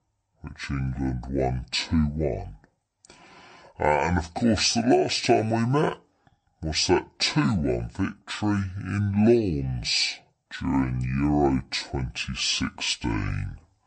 which England won 2 1. Uh, and of course, the last time we met was that 2 1 victory in Lawns during Euro 2016.